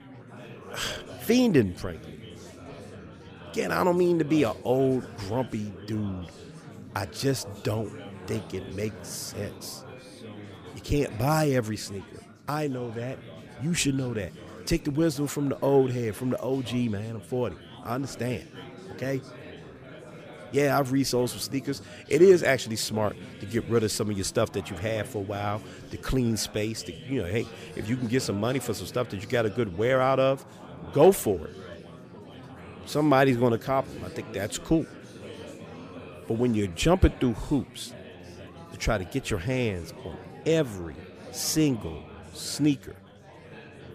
fiending, frankly again i don't mean to be an old grumpy dude i just don't think it makes sense you can't buy every sneaker i know that you should know that take the wisdom from the old head from the og man i'm 40 i understand okay yeah i've resold some sneakers it is actually smart to get rid of some of your stuff that you've had for a while to clean space to you know hey if you can get some money for some stuff that you got a good wear out of go for it somebody's going to cop them i think that's cool but when you're jumping through hoops to try to get your hands on every single sneaker